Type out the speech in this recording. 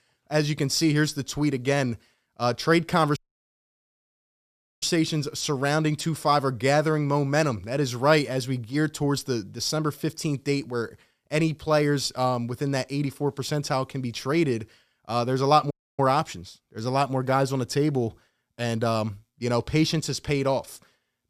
as you can see here's the tweet again uh, trade conversations surrounding 2-5 are gathering momentum that is right as we gear towards the december 15th date where any players um, within that 84 percentile can be traded uh, there's a lot more options there's a lot more guys on the table and um, you know patience has paid off